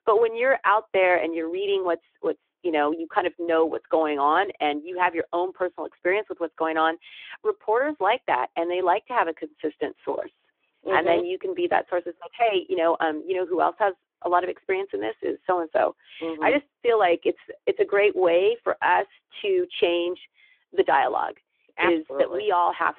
but when you're out there and you're reading what's what's you know you kind of know what's going on and you have your own personal experience with what's going on reporters like that and they like to have a consistent source Mm-hmm. and then you can be that source of saying, hey you know um you know who else has a lot of experience in this is so and so mm-hmm. i just feel like it's it's a great way for us to change the dialogue Absolutely. is that we all